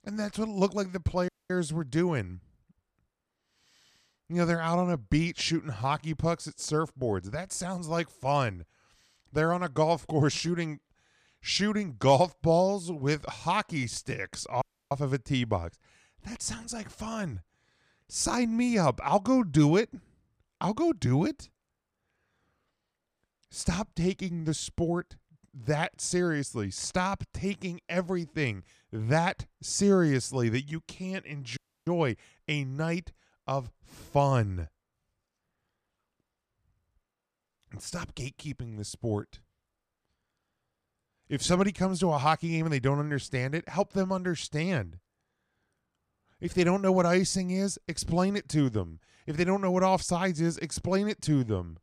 and that's what it looked like the players were doing you know they're out on a beach shooting hockey pucks at surfboards that sounds like fun they're on a golf course shooting shooting golf balls with hockey sticks off of a tee box that sounds like fun sign me up i'll go do it i'll go do it stop taking the sport that seriously stop taking everything that seriously that you can't enjoy a night of fun and stop gatekeeping the sport if somebody comes to a hockey game and they don't understand it, help them understand. If they don't know what icing is, explain it to them. If they don't know what offsides is, explain it to them.